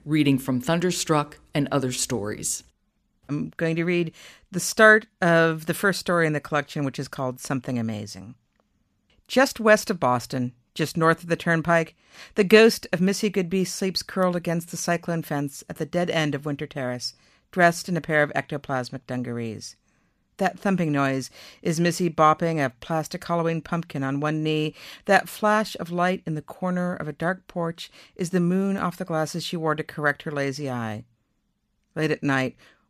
reading from Thunderstruck and other stories. I'm going to read the start of the first story in the collection, which is called Something Amazing just west of boston just north of the turnpike the ghost of missy goodby sleeps curled against the cyclone fence at the dead end of winter terrace dressed in a pair of ectoplasmic dungarees that thumping noise is missy bopping a plastic halloween pumpkin on one knee that flash of light in the corner of a dark porch is the moon off the glasses she wore to correct her lazy eye late at night